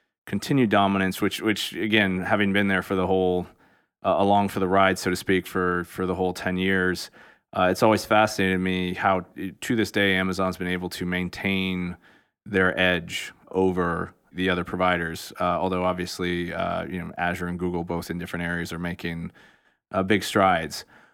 continued dominance which which again having been there for the whole uh, along for the ride so to speak for for the whole 10 years uh, it's always fascinated me how, to this day, Amazon's been able to maintain their edge over the other providers. Uh, although obviously, uh, you know, Azure and Google, both in different areas, are making uh, big strides.